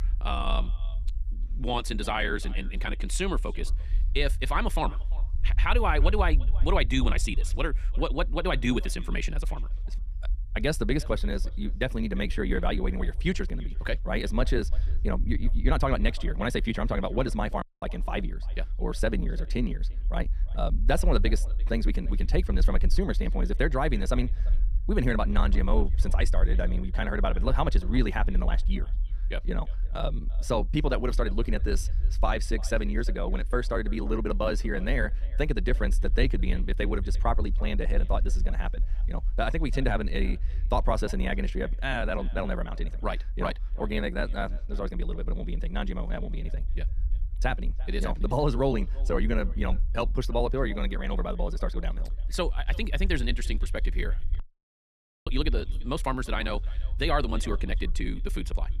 um, wants and desires and and, and kind of consumer focused. If if I'm a farmer how do I? What do I? What do I do when I see this? What are what what what do I do with this information as a farmer? I guess the biggest question is: you definitely need to make sure you're evaluating where your future is going to be. Okay. Right. As much as you know, you, you you're not talking about next year. When I say future, I'm talking about what does my farm like in five years? Yeah. Or seven years or ten years? Right. Um, that's one of the biggest things we can we can take from this from a consumer standpoint is if they're driving this, I mean, we've been hearing about non-GMO since I started. I mean, we kind of heard about it, but look how much has really happened in the last year. Yeah. You know? Um, so people that would have started looking at this five, six, seven years ago when it first started to be a little bit of buzz here and there, think of the difference that they could be in if they would have just properly planned ahead and thought this is gonna happen. You know? I think we tend to have an, a thought process in the ag industry of ah that'll that'll never amount to anything, right? You right. Know, organic yeah. that uh, there's always going to be a little bit, but it won't be anything. Non-GMO that won't be anything. Yeah, it's happening. It is you know, happening. The ball is rolling. So are you going to you know help push the ball uphill, or are you going to get ran over by the ball as it starts to go down the hill? So I, I think I think there's an interesting perspective here. look you look at the most farmers that I know. They are the ones who are connected to the food supply,